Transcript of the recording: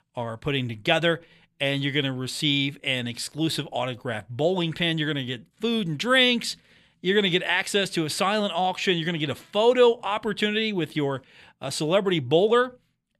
are putting together. And you're going to receive an exclusive autographed bowling pin. You're going to get food and drinks. You're going to get access to a silent auction. You're going to get a photo opportunity with your uh, celebrity bowler.